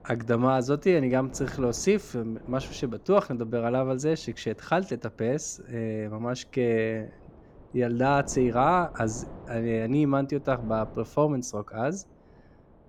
הזאתי אני גם צריך להוסיף משהו שבטוח נדבר עליו על זה שכשהתחלת לטפס ממש כילדה צעירה אז אני אימנתי אותך בפרפורמנס רוק אז